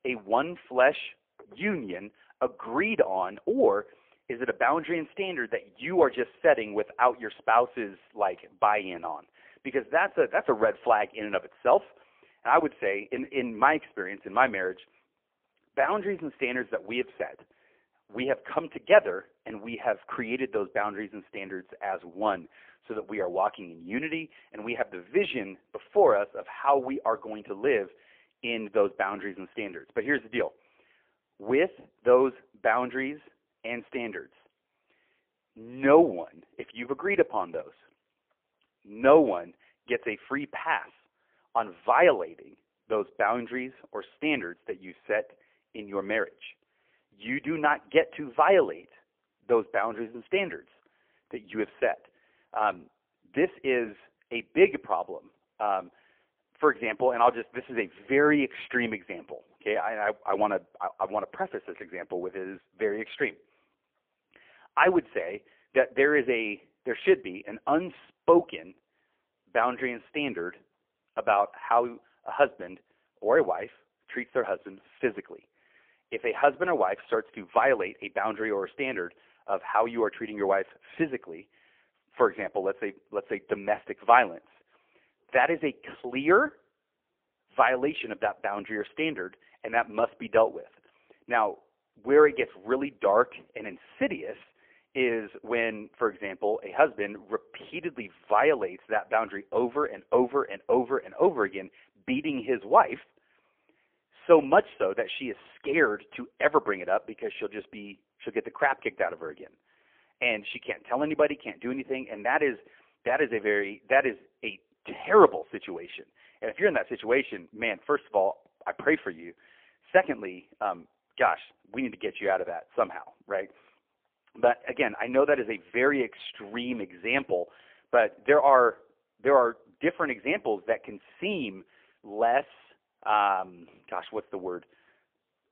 a one flesh union agreed on or is it a boundary and standard that you are just setting without your spouse's like buy-in on because that's a that's a red flag in and of itself and i would say in, in my experience in my marriage boundaries and standards that we have set we have come together and we have created those boundaries and standards as one so that we are walking in unity and we have the vision before us of how we are going to live in those boundaries and standards but here's the deal with those boundaries and standards no one if you've agreed upon those no one gets a free pass on violating those boundaries or standards that you set in your marriage you do not get to violate those boundaries and standards that you have set um, this is a big problem um, for example and i'll just this is a very extreme example okay i, I, I want to I, I preface this example with it is very extreme i would say that there is a there should be an unspoken boundary and standard about how a husband or a wife treats their husband physically if a husband or wife starts to violate a boundary or a standard of how you are treating your wife physically for example let's say let's say domestic violence that is a clear violation of that boundary or standard and that must be dealt with now where it gets really dark and insidious is when for example a husband repeatedly violates that boundary over and over and over and over again beating his wife so much so that she is scared to ever bring it up because she'll just be she'll get the crap kicked out of her again and she can't tell anybody can't do anything and that is that is a very that is a terrible situation and if you're in that situation man first of all i pray for you secondly um, gosh we need to get you out of that somehow right but again i know that is a very extreme example but there are there are different examples that can seem less um, gosh what's the word